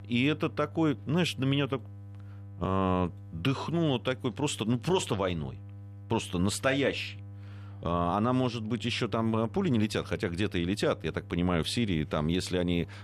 и это такой, знаешь, на меня так э, дыхнуло такой просто, ну просто войной, просто настоящей. Она, может быть, еще там пули не летят, хотя где-то и летят, я так понимаю, в Сирии, там, если они